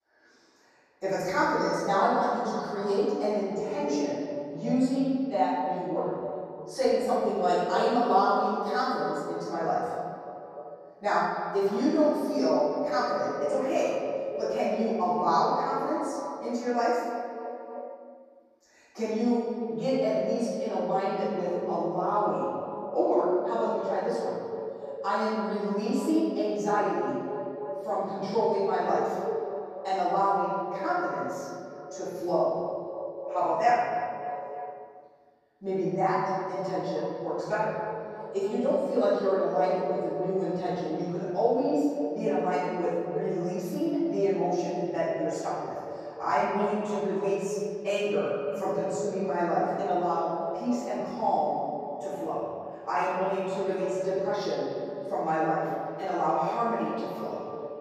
If it's confidence, now I want you to create an intention using that new word, saying something like, I am allowing confidence into my life. Now, if you don't feel confident, it's okay, but can you allow confidence into your life? Can you? Get at least in alignment with allowing. Or, how about you try this one? I am releasing anxiety from controlling my life and allowing confidence to flow. How about that one? Maybe that intention works better. If you don't feel like you're in alignment with the new intention, you can always be in alignment with releasing the emotion that you're stuck with. I am willing to release. Anger from consuming my life and allow peace and calm to flow. I am willing to release depression from my life and allow harmony to flow,